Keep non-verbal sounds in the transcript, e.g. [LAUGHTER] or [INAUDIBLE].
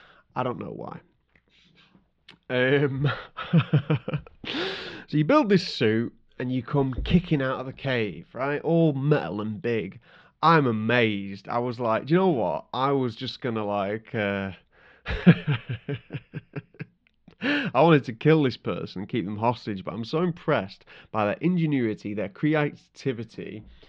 I don't know why. Um, [LAUGHS] so you build this suit. And you come kicking out of the cave, right? All metal and big. I'm amazed. I was like, "Do you know what?" I was just gonna like, uh... [LAUGHS] I wanted to kill this person, and keep them hostage. But I'm so impressed by their ingenuity, their creativity,